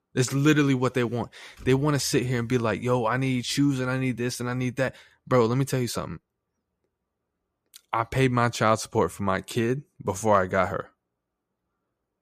it's literally what they want they want to sit here and be like yo i need shoes and i need this and i need that bro let me tell you something i paid my child support for my kid before i got her